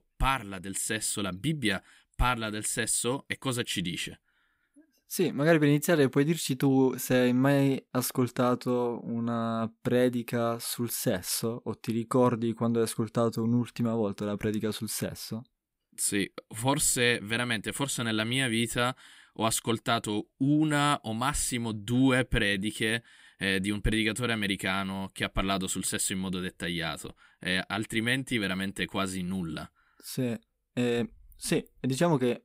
parla del sesso, la Bibbia parla del sesso e cosa ci dice. Sì, magari per iniziare puoi dirci tu se hai mai ascoltato una predica sul sesso o ti ricordi quando hai ascoltato un'ultima volta la predica sul sesso? Sì, forse veramente, forse nella mia vita. Ho ascoltato una o massimo due prediche eh, di un predicatore americano che ha parlato sul sesso in modo dettagliato, eh, altrimenti veramente quasi nulla. Sì, eh, diciamo che